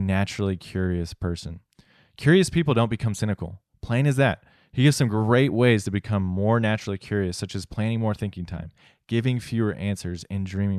naturally curious person. Curious people don't become cynical, plain as that. He gives some great ways to become more naturally curious, such as planning more thinking time, giving fewer answers, and